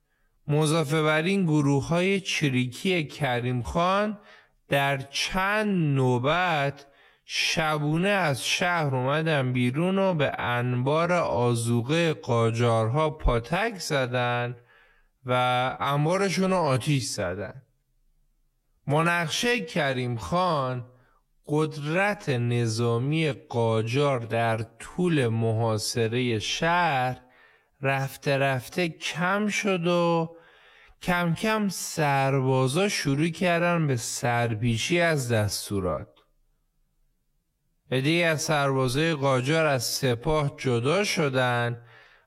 مضافه بر این گروه های چریکی کریم خان در چند نوبت شبونه از شهر اومدن بیرون و به انبار آزوقه قاجارها پاتک زدن و انبارشون رو آتیش زدن. منقشه کریم خان قدرت نظامی قاجار در طول محاصره شهر رفته رفته کم شد و کم کم سربازا شروع کردن به سرپیچی از دستورات. بدی از سربازای قاجار از سپاه جدا شدند